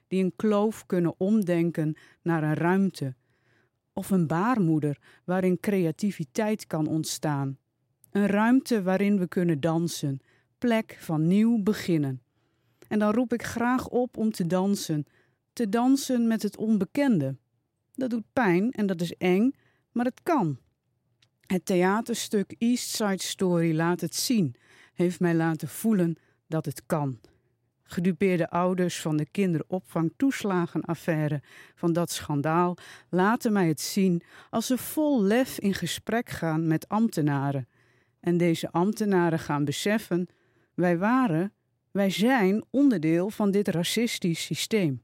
die een kloof kunnen omdenken naar een ruimte of een baarmoeder waarin creativiteit kan ontstaan. Een ruimte waarin we kunnen dansen, plek van nieuw beginnen. En dan roep ik graag op om te dansen, te dansen met het onbekende. Dat doet pijn en dat is eng, maar het kan. Het theaterstuk East Side Story laat het zien, heeft mij laten voelen dat het kan. Gedupeerde ouders van de kinderopvang toeslagenaffaire van dat schandaal, laten mij het zien als ze vol lef in gesprek gaan met ambtenaren. En deze ambtenaren gaan beseffen: wij waren, wij zijn onderdeel van dit racistisch systeem.